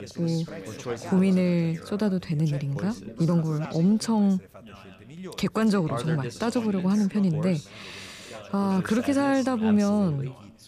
고민을 쏟아도 되는 일인가? 이런 걸 엄청 객관적으로 정말 따져보려고 하는 편인데, 아, 그렇게 살다 보면